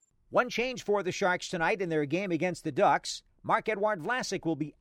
One change for the Sharks tonight in their game against the Ducks. Mark Edward Vlasic will be